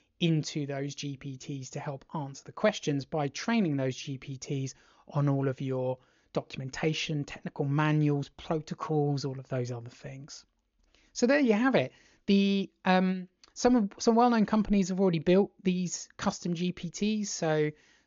into those GPTs to help answer the questions by training those GPTs on all of your documentation, technical manuals, protocols, all of those other things. So there you have it. The, um, some of, some well-known companies have already built these custom GPTs. So